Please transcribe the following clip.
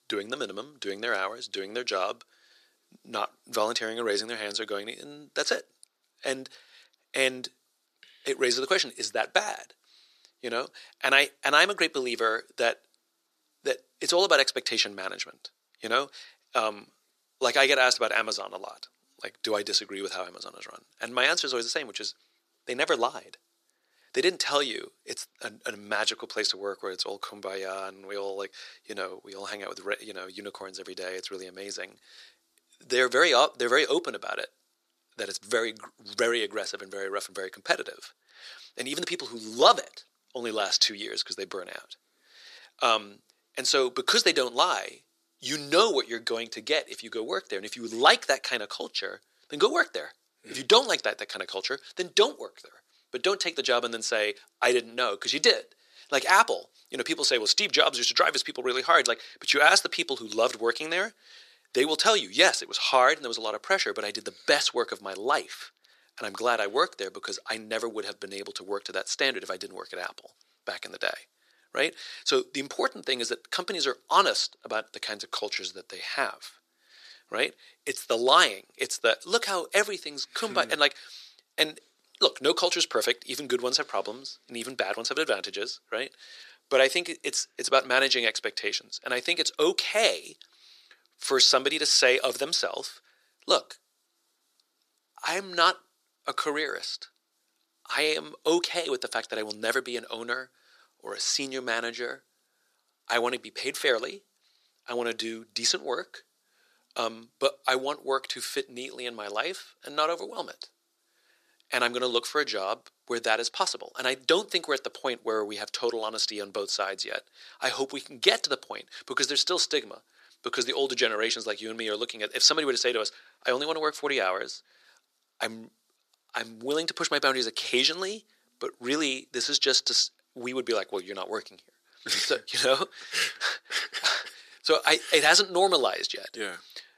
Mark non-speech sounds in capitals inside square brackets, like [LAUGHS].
doing the minimum, doing their hours, doing their job. Not volunteering or raising their hands or going, and that's it. And and it raises the question: Is that bad? You know. And I and I'm a great believer that that it's all about expectation management. You know. Um, like I get asked about Amazon a lot. Like, do I disagree with how Amazon is run? And my answer is always the same, which is, they never lied. They didn't tell you it's a, a magical place to work where it's all kumbaya and we all like you know we all hang out with you know unicorns every day. It's really amazing. They're very, they're very open about it, that it's very, very aggressive and very rough and very competitive. And even the people who love it only last two years because they burn out. Um, and so because they don't lie, you know what you're going to get if you go work there. And if you like that kind of culture, then go work there. Mm-hmm. If you don't like that, that kind of culture, then don't work there. But don't take the job and then say, "I didn't know," because you did. Like Apple, you know people say, "Well, Steve Jobs used to drive his people really hard, like, but you ask the people who loved working there they will tell you yes it was hard and there was a lot of pressure but i did the best work of my life and i'm glad i worked there because i never would have been able to work to that standard if i didn't work at apple back in the day right so the important thing is that companies are honest about the kinds of cultures that they have right it's the lying it's the look how everything's combined. Mm. and like and look no culture is perfect even good ones have problems and even bad ones have advantages right but i think it's it's about managing expectations and i think it's okay for somebody to say of themselves, look, I'm not a careerist. I am okay with the fact that I will never be an owner or a senior manager. I wanna be paid fairly. I wanna do decent work. Um, but I want work to fit neatly in my life and not overwhelm it. And I'm gonna look for a job where that is possible. And I don't think we're at the point where we have total honesty on both sides yet. I hope we can get to the point because there's still stigma because the older generations like you and me are looking at if somebody were to say to us I only want to work 40 hours I'm I'm willing to push my boundaries occasionally but really this is just to, we would be like well you're not working here so you know [LAUGHS] so I, it hasn't normalized yet yeah